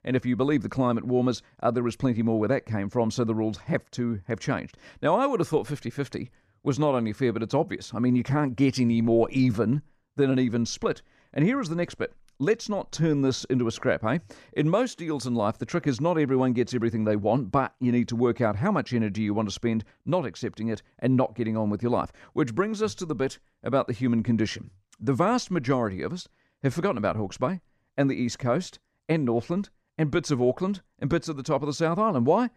And if you believe the climate warmers, uh, there is plenty more where that came from. So the rules have to have changed. Now I would have thought 50 50 was not only fair, but it's obvious. I mean, you can't get any more even than an even split. And here is the next bit. Let's not turn this into a scrap, eh? In most deals in life, the trick is not everyone gets everything they want, but you need to work out how much energy you want to spend not accepting it and not getting on with your life. Which brings us to the bit about the human condition. The vast majority of us have forgotten about Hawkes Bay and the East Coast and Northland and bits of Auckland and bits of the top of the South Island. Why?